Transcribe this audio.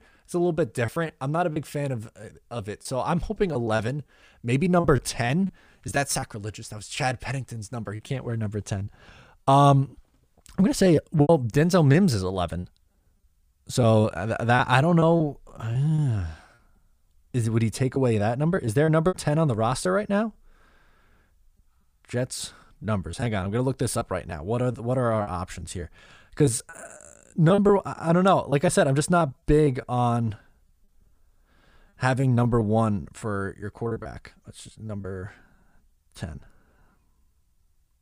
it's a little bit different. I'm not a big fan of of it. So I'm hoping 11, maybe number 10? Is that sacrilegious? That was Chad Pennington's number. He can't wear number 10. Um I'm going to say well, Denzel Mims is 11. So that I don't know Ugh. Is, would he take away that number? Is there number 10 on the roster right now? Jets numbers. Hang on. I'm going to look this up right now. What are the, what are our options here? Because uh, number, I don't know. Like I said, I'm just not big on having number one for your quarterback. Let's just number